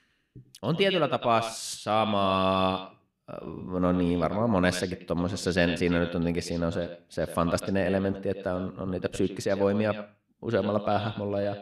on tietyllä tapaa sama, no niin varmaan monessakin tuommoisessa, siinä nyt on, siinä on se, se, fantastinen elementti, että on, on niitä psyykkisiä voimia useammalla päähmolla ja,